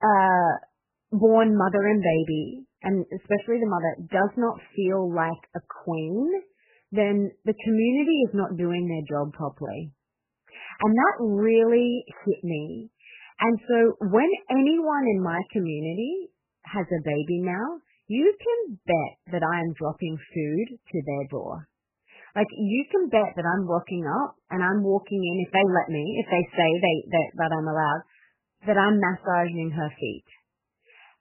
uh born mother and baby and especially the mother does not feel like a queen then the community is not doing their job properly and that really hit me and so when anyone in my community has a baby now you can bet that I'm dropping food to their door like you can bet that I'm rocking up and I'm walking in if they let me if they say they that, that I'm allowed that I'm massaging her feet.